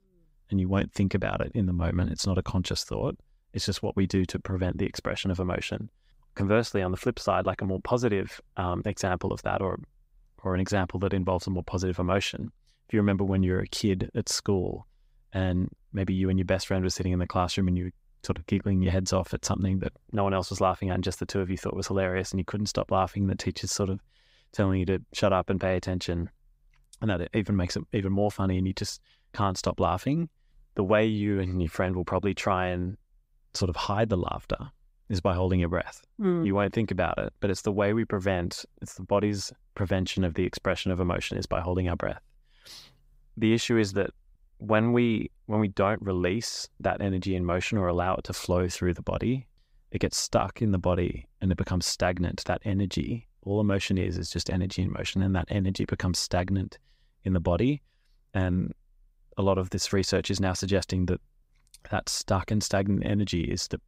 And you won't think about it in the moment. It's not a conscious thought. It's just what we do to prevent the expression of emotion. Conversely, on the flip side, like a more positive um, example of that, or, or an example that involves a more positive emotion. If you remember when you were a kid at school and maybe you and your best friend were sitting in the classroom and you were sort of giggling your heads off at something that no one else was laughing at and just the two of you thought was hilarious and you couldn't stop laughing, the teacher's sort of telling you to shut up and pay attention. And that even makes it even more funny and you just can't stop laughing. The way you and your friend will probably try and sort of hide the laughter is by holding your breath. Mm. You won't think about it. But it's the way we prevent it's the body's prevention of the expression of emotion is by holding our breath. The issue is that when we when we don't release that energy in motion or allow it to flow through the body, it gets stuck in the body and it becomes stagnant. That energy. All emotion is is just energy in motion. And that energy becomes stagnant in the body. And a lot of this research is now suggesting that that stuck and stagnant energy is the,